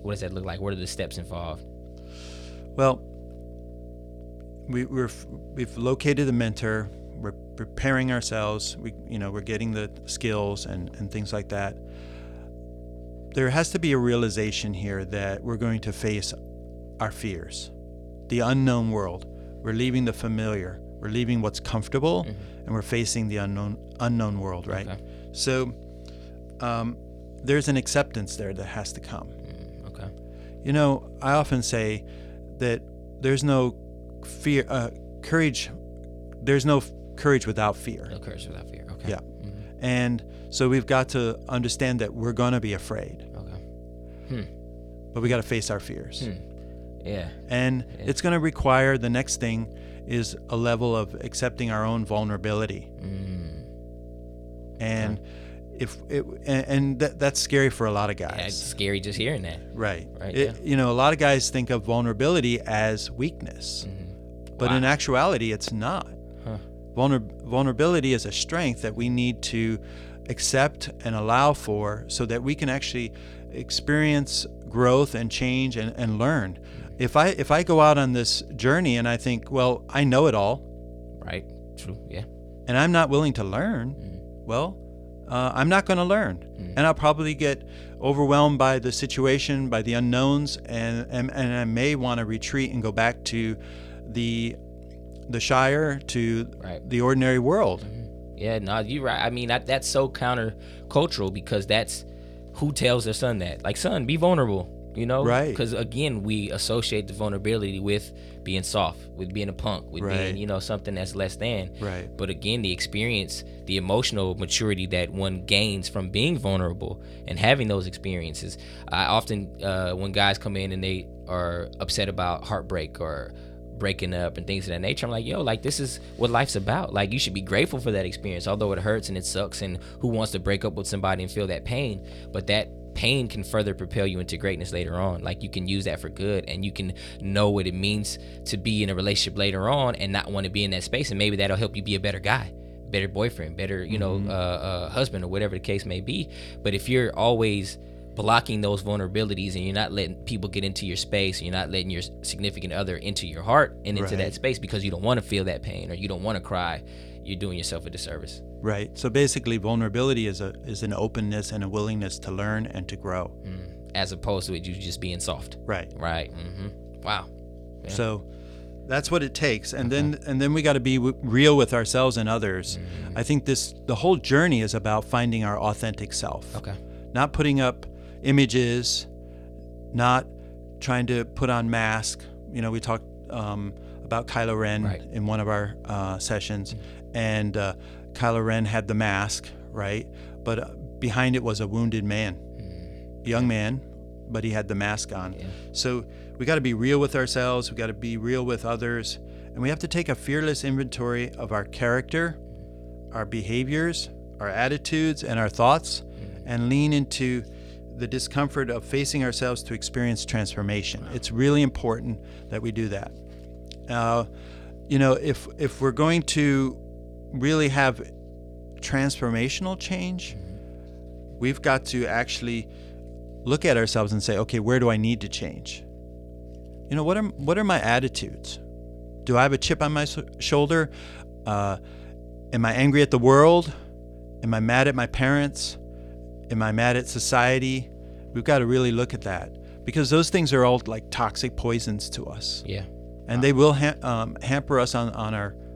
What does that look like? What are the steps involved? Well, we we're, we've located a mentor. We're preparing ourselves. We you know we're getting the skills and, and things like that. There has to be a realization here that we're going to face our fears, the unknown world. We're leaving the familiar. We're leaving what's comfortable, Mm -hmm. and we're facing the unknown unknown world. Right. So, um, there's an acceptance there that has to come. Mm, Okay. You know, I often say that there's no fear. uh, Courage. There's no courage without fear. No courage without fear. Okay. Yeah. Mm -hmm. And so we've got to understand that we're gonna be afraid. Okay. Hmm. But we got to face our fears. Hmm yeah. and yeah. it's going to require the next thing is a level of accepting our own vulnerability mm. and yeah. if it and, and that, that's scary for a lot of guys yeah, it's scary just hearing that right right it, yeah. you know a lot of guys think of vulnerability as weakness mm-hmm. but wow. in actuality it's not huh. Vulner- vulnerability is a strength that we need to accept and allow for so that we can actually experience growth and change and, and learn mm-hmm. if i if i go out on this journey and i think well i know it all right true yeah and i'm not willing to learn mm-hmm. well uh, i'm not going to learn mm-hmm. and i'll probably get overwhelmed by the situation by the unknowns and and, and i may want to retreat and go back to the the shire to right. the ordinary world mm-hmm. yeah no you're right i mean that that's so counter cultural because that's who tells their son that? Like, son, be vulnerable, you know? Right. Because again, we associate the vulnerability with being soft, with being a punk, with right. being, you know, something that's less than. Right. But again, the experience, the emotional maturity that one gains from being vulnerable and having those experiences. I often, uh, when guys come in and they are upset about heartbreak or, Breaking up and things of that nature. I'm like, yo, like, this is what life's about. Like, you should be grateful for that experience, although it hurts and it sucks. And who wants to break up with somebody and feel that pain? But that pain can further propel you into greatness later on. Like, you can use that for good and you can know what it means to be in a relationship later on and not want to be in that space. And maybe that'll help you be a better guy, better boyfriend, better, you mm-hmm. know, uh, uh, husband or whatever the case may be. But if you're always. Blocking those vulnerabilities, and you're not letting people get into your space, and you're not letting your significant other into your heart and into right. that space because you don't want to feel that pain or you don't want to cry. You're doing yourself a disservice. Right. So basically, vulnerability is a is an openness and a willingness to learn and to grow, mm. as opposed to you just being soft. Right. Right. Mm-hmm. Wow. Yeah. So that's what it takes. And okay. then and then we got to be w- real with ourselves and others. Mm. I think this the whole journey is about finding our authentic self. Okay. Not putting up. Images, not trying to put on mask. You know, we talked um, about Kylo Ren right. in one of our uh, sessions, mm-hmm. and uh, Kylo Ren had the mask, right? But uh, behind it was a wounded man, mm-hmm. a young yeah. man, but he had the mask on. Yeah. So we got to be real with ourselves. We got to be real with others, and we have to take a fearless inventory of our character, mm-hmm. our behaviors, our attitudes, and our thoughts, mm-hmm. and lean into. The discomfort of facing ourselves to experience transformation—it's wow. really important that we do that. Uh, you know, if if we're going to really have transformational change, mm-hmm. we've got to actually look at ourselves and say, "Okay, where do I need to change?" You know, what are what are my attitudes? Do I have a chip on my sh- shoulder? Uh, am I angry at the world? Am I mad at my parents? Am I mad at society? We've got to really look at that because those things are all like toxic poisons to us. Yeah, and um, they will ha- um, hamper us on, on our